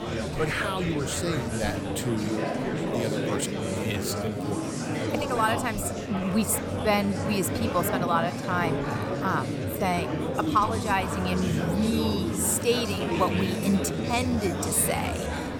but how you are saying that to the other person is important i think a lot of times we spend we as people spend a lot of time um saying Apologizing and restating what we intended to say.